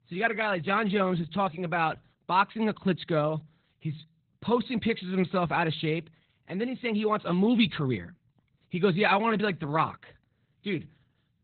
So you got a guy like John Jones who's talking about boxing a Klitschko. He's posting pictures of himself out of shape. And then he's saying he wants a movie career. He goes, Yeah, I wanna be like The Rock. Dude.